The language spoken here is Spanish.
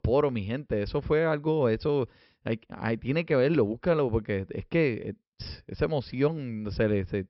poros, mi gente. Eso fue algo, eso, like, ahí tiene que verlo, búscalo, porque es que... Esa emoción se le, se,